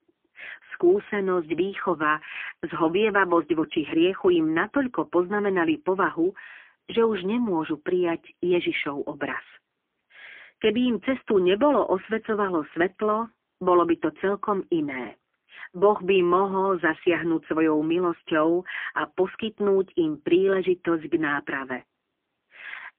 Skúsenosť, výchova, zhovievavosť voči hriechu im natoľko poznamenali povahu, že už nemôžu prijať Ježišov obraz. Keby im cestu nebolo osvecovalo svetlo, bolo by to celkom iné. Boh by mohol zasiahnuť svojou milosťou a poskytnúť im príležitosť k náprave.